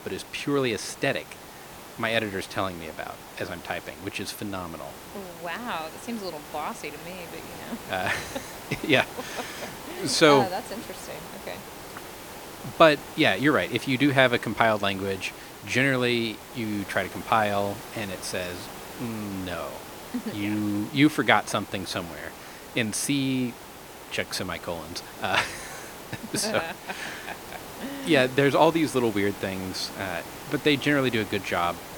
but is purely aesthetic. My editor's telling me about as I'm typing, which is phenomenal, wow, that seems a little bossy to me, but you know uh, yeah, so uh, that's interesting, okay, but yeah, you're right, if you do have a compiled language, generally you try to compile and it says mm, no yeah. you you forgot something somewhere in C check semicolons uh, so yeah, there's all these little weird things uh. But they generally do a good job